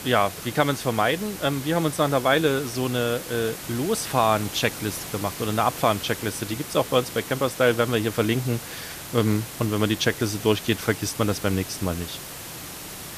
Ja, wie kann man es vermeiden? Ähm, wir haben uns nach einer Weile so eine äh, Losfahren-Checkliste gemacht oder eine Abfahren-Checkliste. Die gibt es auch bei uns bei Camperstyle. Wenn wir hier verlinken ähm, und wenn man die Checkliste durchgeht, vergisst man das beim nächsten Mal nicht.